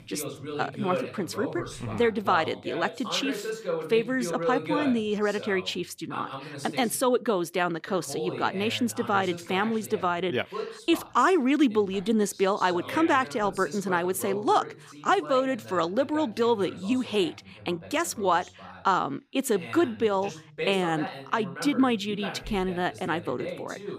just uh, north of Prince Rupert, mm-hmm. they're divided. The elected chief favors a pipeline, the hereditary chiefs do not. And, and so it goes down the coast. So you've got nations divided, families divided. Yeah. If I really believed in this bill, I would come back to Albertans and I would say, Look, I voted for a liberal bill that you hate. And guess what? Um, it's a good bill. And I did my duty to Canada and I voted for it.